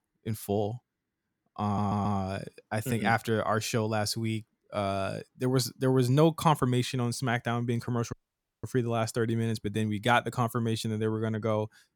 in full uh i think mm-hmm. after our show last week uh there was there was no confirmation on smackdown being commercial free the last 30 minutes but then we got the confirmation that they were going to go